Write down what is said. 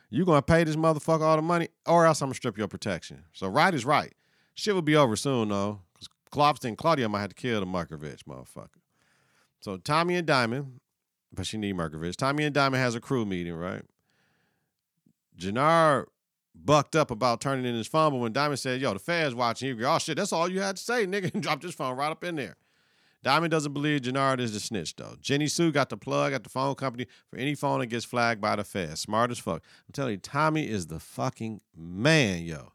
You going to pay this motherfucker all the money or else I'm going to strip your protection. So right is right. Shit will be over soon though. Because and Claudia might have to kill the Markovich motherfucker. So Tommy and Diamond, but she need murderfish. Tommy and Diamond has a crew meeting, right? Jannar bucked up about turning in his phone, but when Diamond said, "Yo, the feds watching," he go, "Oh shit, that's all you had to say, nigga," and dropped his phone right up in there. Diamond doesn't believe Jannar is the snitch, though. Jenny Sue got the plug at the phone company for any phone that gets flagged by the feds. Smart as fuck. I'm telling you, Tommy is the fucking man, yo.